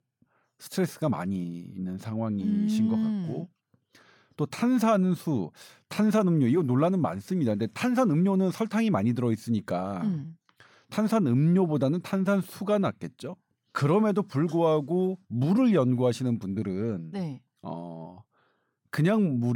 스트레스가 많이 있는 상황이신 음. 것 같고 또, 탄산 수, 탄산 음료, 이거 논란은 많습니다. 근데, 탄산 음료는 설탕이 많이 들어있으니까, 음. 탄산 음료보다는 탄산 수가 낫겠죠? 그럼에도 불구하고, 물을 연구하시는 분들은, 네. 어, 그냥